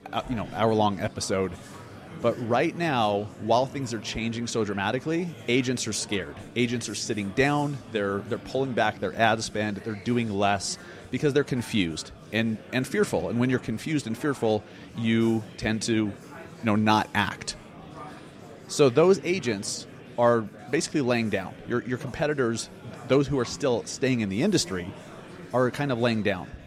uh, you know, hour long episode. But right now, while things are changing so dramatically, agents are scared. Agents are sitting down. They're, they're pulling back their ad spend. They're doing less because they're confused and, and fearful. And when you're confused and fearful, you tend to you know, not act. So those agents are basically laying down. Your, your competitors, those who are still staying in the industry, are kind of laying down.